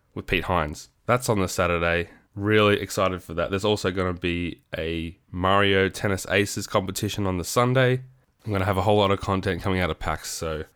with Pete Hines. That's on the Saturday. Really excited for that. There's also going to be a Mario Tennis Aces competition on the Sunday. I'm going to have a whole lot of content coming out of packs, so